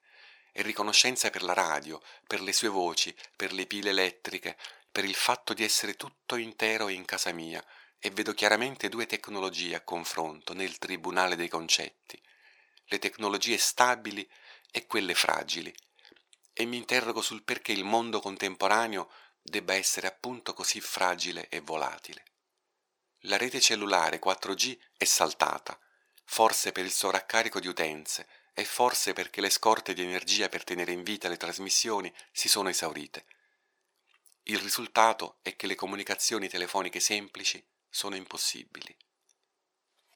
E riconoscenza per la radio, per le sue voci, per le pile elettriche, per il fatto di essere tutto intero in casa mia. E vedo chiaramente due tecnologie a confronto nel Tribunale dei Concetti. Le tecnologie stabili e quelle fragili e mi interrogo sul perché il mondo contemporaneo debba essere appunto così fragile e volatile. La rete cellulare 4G è saltata, forse per il sovraccarico di utenze e forse perché le scorte di energia per tenere in vita le trasmissioni si sono esaurite. Il risultato è che le comunicazioni telefoniche semplici sono impossibili.